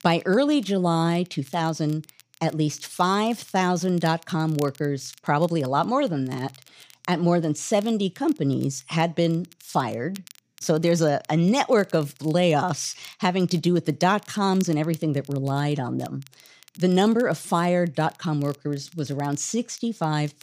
By early July 2000, at least 5,000 dot com workers, probably a lot more than that, at more than 70 companies had been fired. So there's a, a network of layoffs having to do with the dot coms and everything that relied on them. The number of fired dot com workers was around